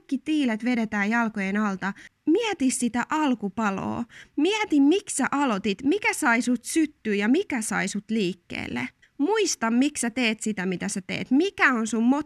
tiilet vedetään jalkojen alta. Mieti sitä alkupaloa. Mieti, miksi sä aloitit, mikä saisut syttyä ja mikä saisut liikkeelle. Muista, miksi sä teet sitä, mitä sä teet. Mikä on sun